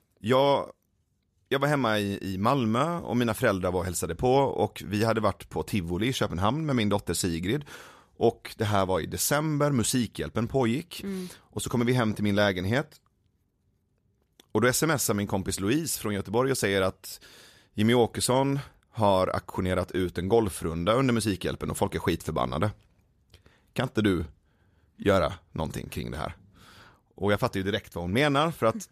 jag, jag var hemma i, i Malmö och mina föräldrar var och hälsade på. Och vi hade varit på Tivoli i Köpenhamn med min dotter Sigrid. Och det här var i december, musikhjälpen pågick. Mm. Och så kommer vi hem till min lägenhet. Och då smsar min kompis Louise från Göteborg och säger att Jimmy Åkesson har auktionerat ut en golfrunda under Musikhjälpen och folk är skitförbannade. Kan inte du göra någonting kring det här? Och jag fattar ju direkt vad hon menar för att...